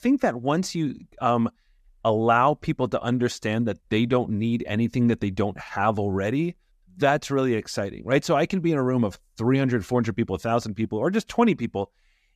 think that once you um allow people to understand that they don't need anything that they don't have already that's really exciting right so i can be in a room of 300 400 people 1000 people or just 20 people